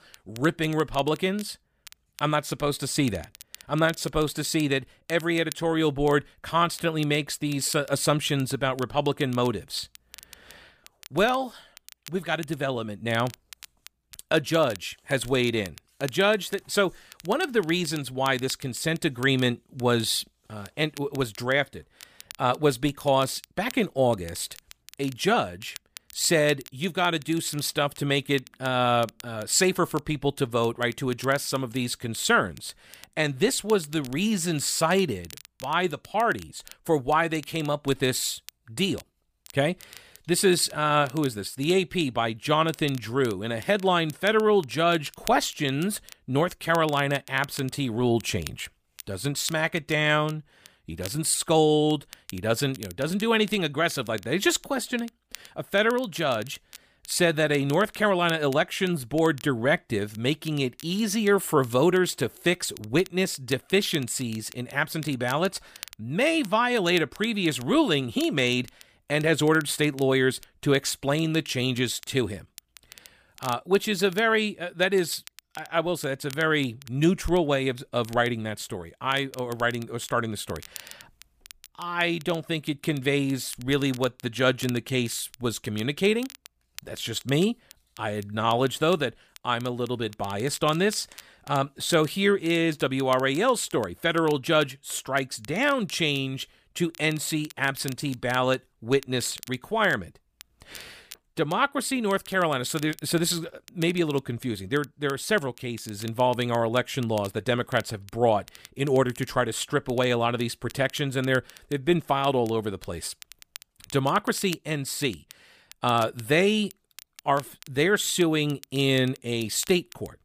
ripping Republicans. I'm not supposed to see that. I'm not supposed to see that every editorial board constantly makes these uh, assumptions about Republican motives. Well, we've got a development now. A judge has weighed in. A judge that, so one of the reasons why this consent agreement was. Uh, and w- was drafted uh, was because back in August a judge said you've got to do some stuff to make it uh, uh, safer for people to vote right to address some of these concerns and this was the reason cited by the parties for why they came up with this deal okay this is uh, who is this the AP by Jonathan Drew in a headline federal judge questions North Carolina absentee rule change doesn't smack it down he doesn't scold he doesn't you know doesn't do anything aggressive like that he's just questioning a federal judge said that a north carolina elections board directive making it easier for voters to fix witness deficiencies in absentee ballots may violate a previous ruling he made and has ordered state lawyers to explain the changes to him uh, which is a very uh, that is I will say it's a very neutral way of, of writing that story I, or writing or starting the story. I don't think it conveys really what the judge in the case was communicating. That's just me. I acknowledge, though, that I'm a little bit biased on this. Um, so here is WRAL's story. Federal judge strikes down change to NC absentee ballot witness requirement. Democracy, North Carolina. So, there, so this is maybe a little confusing. There, there, are several cases involving our election laws that Democrats have brought in order to try to strip away a lot of these protections, and they have been filed all over the place. Democracy, NC. Uh, they are they're suing in a state court,